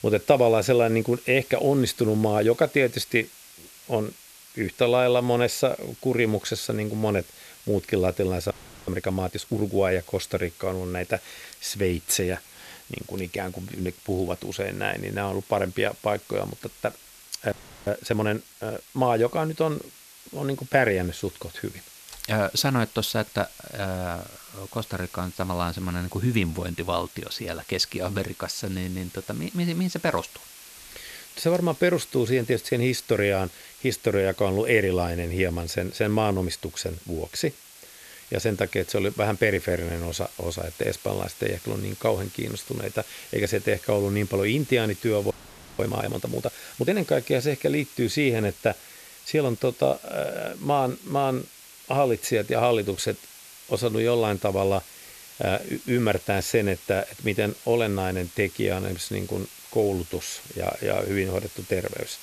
mutta tavallaan sellainen niin kuin, ehkä onnistunut maa, joka tietysti on yhtä lailla monessa kurimuksessa, niin kuin monet muutkin latinalaisen Amerikan maat, jos Uruguay ja Costa on ollut näitä Sveitsejä, niin kuin ikään kuin ne puhuvat usein näin, niin nämä on ollut parempia paikkoja, mutta että semmoinen maa, joka nyt on, on niin pärjännyt sutkot hyvin. Sanoit tuossa, että Costa on samallaan semmoinen hyvinvointivaltio siellä Keski-Amerikassa, niin, niin tota, mihin se perustuu? Se varmaan perustuu siihen tietysti siihen historiaan, historia, joka on ollut erilainen hieman sen, sen maanomistuksen vuoksi ja sen takia, että se oli vähän periferinen osa, osa että espanjalaiset ei ehkä ollut niin kauhean kiinnostuneita, eikä se ehkä ollut niin paljon intiaanityövoimaa ja monta muuta. Mutta ennen kaikkea se ehkä liittyy siihen, että siellä on tota, maan, maan hallitsijat ja hallitukset osannut jollain tavalla ymmärtää sen, että, että miten olennainen tekijä on esimerkiksi niin – koulutus ja, ja hyvin hoidettu terveys.